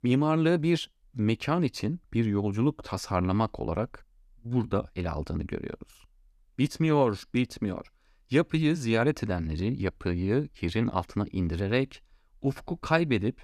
Mimarlığı bir mekan için bir yolculuk tasarlamak olarak burada ele aldığını görüyoruz. Bitmiyor, bitmiyor. Yapıyı ziyaret edenleri yapıyı kirin altına indirerek ufku kaybedip